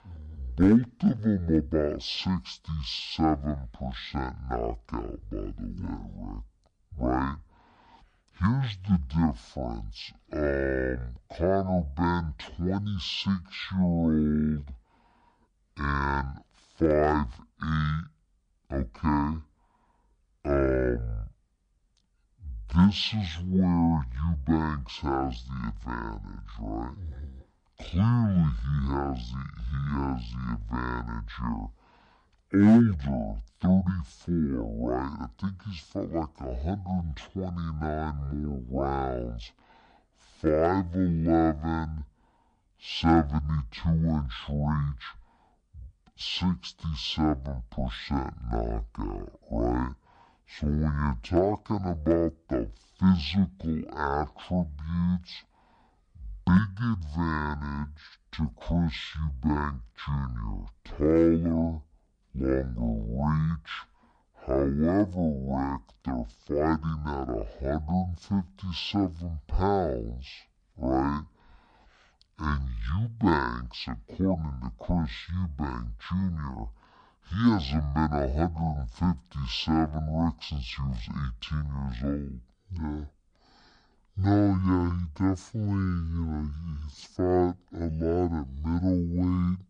Both of them about 67% knockout, by the yeah. way, Rick. Right? Here's the difference. Um, Connor Ben, 26 year old and 5'8. Okay. Um, this is where Eubanks has the advantage, right? Mm-hmm. Clearly, he has the he has the advantage here. Older, 34, right? I think he's fought like 129 more rounds. 5'11, 72 inch reach, 67% knockout, right? So when you're talking about the physical attributes, big advantage to Chris Eubank Jr. Taller, longer reach. However, Rick, they're fighting at 157 pounds, right? And Eubanks, according to Chris Eubank Jr., he hasn't been 157, Rick, since he was 18 years old. Yeah. No, yeah, he definitely, you know, he's fought a lot at middleweight.